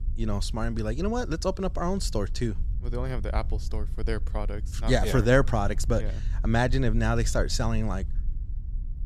you know smart and be like you know what let's open up our own store too well they only have the apple store for their products not yeah the for their products but yeah. imagine if now they start selling like